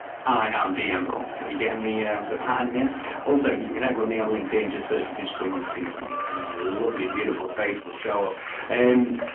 i am dm punk are you getting the uh, the pattern here also you can connect with me on linkedin just search for digital marketing punk and my lovely beautiful face will show up um